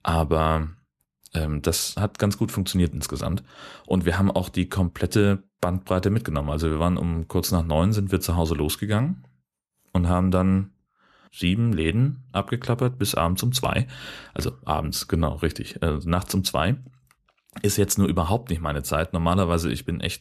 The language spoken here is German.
Aber ähm, das hat ganz gut funktioniert insgesamt. Und wir haben auch die komplette Bandbreite mitgenommen. Also wir waren um kurz nach neun sind wir zu Hause losgegangen und haben dann sieben Läden abgeklappert bis abends um zwei. Also abends, genau, richtig. Äh, nachts um zwei ist jetzt nur überhaupt nicht meine Zeit. Normalerweise, ich bin